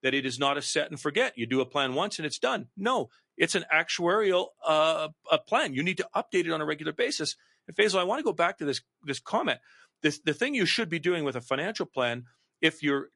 that it is not a set and forget. You do a plan once and it's done. No, it's an actuarial uh, a plan. You need to update it on a regular basis. And Faisal, I want to go back to this, this comment. This, the thing you should be doing with a financial plan, if you're